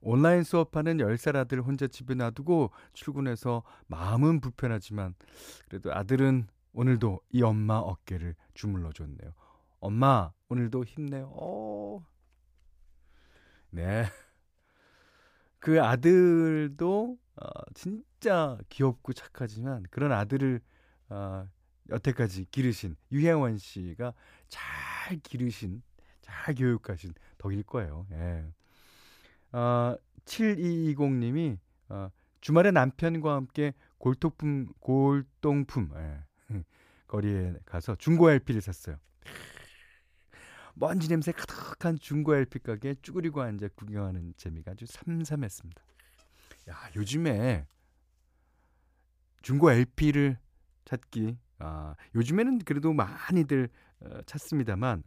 온라인 수업하는 열살 아들 혼자 집에 놔두고 출근해서 마음은 불편하지만 그래도 아들은 오늘도 이 엄마 어깨를 주물러줬네요. 엄마 오늘도 힘내요. 오. 네. 그 아들도 어, 진짜 귀엽고 착하지만 그런 아들을 어, 여태까지 기르신 유형원 씨가 잘 기르신. 잘 교육하신 덕일 거예요. 예. 어, 7220님이 어, 주말에 남편과 함께 골토품, 골동품 예. 거리에 가서 중고 LP를 샀어요. 먼지 냄새 가득한 중고 LP 가게에 쭈그리고 앉아 구경하는 재미가 아주 삼삼했습니다. 야 요즘에 중고 LP를 찾기 아, 요즘에는 그래도 많이들 어, 찾습니다만,